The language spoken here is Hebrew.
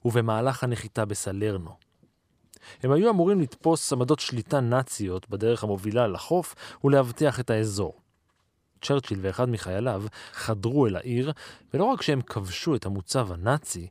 ובמהלך הנחיתה בסלרנו. הם היו אמורים לתפוס עמדות שליטה נאציות בדרך המובילה לחוף ולאבטח את האזור. צ'רצ'יל ואחד מחייליו חדרו אל העיר, ולא רק שהם כבשו את המוצב הנאצי,